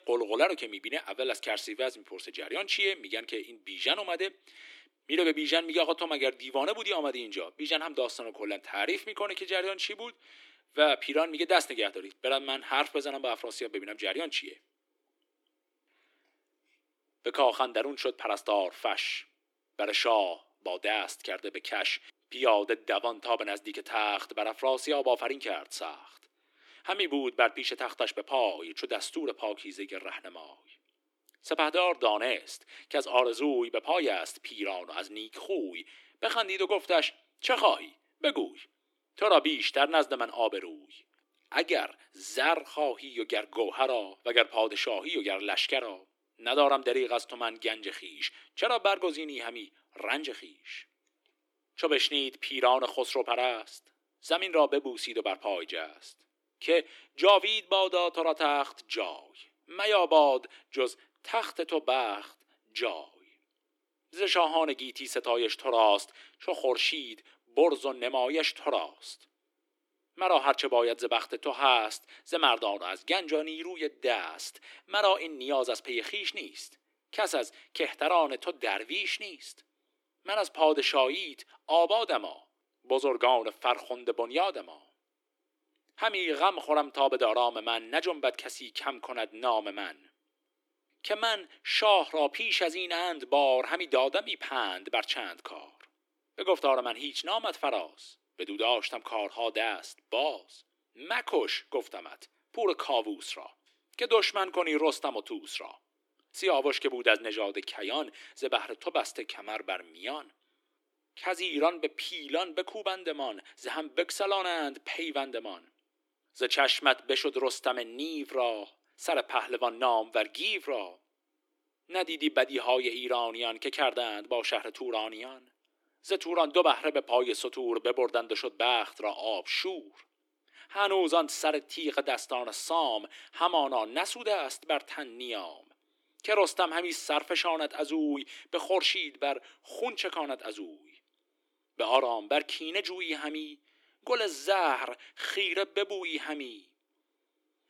قلقله رو که میبینه اول از کرسی می میپرسه جریان چیه میگن که این بیژن اومده میره به بیژن میگه آقا تو مگر دیوانه بودی آمده اینجا بیژن هم داستان رو کلا تعریف میکنه که جریان چی بود و پیران میگه دست نگه دارید برم من حرف بزنم با افراسی ببینم جریان چیه به کاخن درون شد پرستار فش بر شاه با دست کرده به کش پیاده دوان تا به نزدیک تخت بر افراسی آب آفرین کرد سخت همی بود بر پیش تختش به پای چو دستور پاکیزه رهنمای سپهدار دانست که از آرزوی به پای است پیران و از نیک خوی بخندید و گفتش چه خواهی؟ بگوی تو را بیشتر نزد من آبروی اگر زر خواهی و گر گوهرا و گر پادشاهی و گر لشکرا ندارم دریغ از تو من گنج خیش چرا برگزینی همی رنج خیش چو بشنید پیران خسرو پرست زمین را ببوسید و بر پای جست که جاوید بادا تو را تخت جای میا باد جز تخت تو بخت جای ز شاهان گیتی ستایش تو راست چو خورشید برز و نمایش تو راست مرا هرچه باید ز بخت تو هست ز مردان از گنجانی روی نیروی دست مرا این نیاز از پی خیش نیست کس از کهتران تو درویش نیست من از پادشاییت آبادما بزرگان فرخنده بنیاد ما همی غم خورم تا به دارام من نجنبت کسی کم کند نام من که من شاه را پیش از این اند بار همی دادمی پند بر چند کار به گفتار من هیچ نامت فراز به دوداشتم کارها دست باز مکش گفتمت پور کاووس را که دشمن کنی رستم و توس را سیاوش که بود از نژاد کیان ز بحر تو بسته کمر بر میان کز ایران به پیلان به کوبندمان ز هم بکسلانند پیوندمان ز چشمت بشد رستم نیو را سر پهلوان نام و گیو را ندیدی بدیهای ایرانیان که کردند با شهر تورانیان ز توران دو بهره به پای سطور ببردند شد بخت را آب شور هنوزان سر تیغ دستان سام همانا نسوده است بر تن نیام که رستم همی سرفشاند از اوی به خورشید بر خون چکاند از اوی به آرام بر کینه جویی همی گل زهر خیره ببویی همی